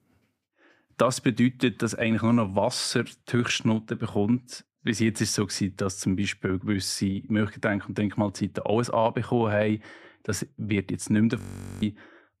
Das bedeutet, dass eigentlich nur noch Wasser die höchste Note bekommt. Bis jetzt war es so, gewesen, dass zum Beispiel gewisse Milchgetränke und Trinkmalzeiten alles anbekommen haben. Das wird jetzt nicht mehr der sein.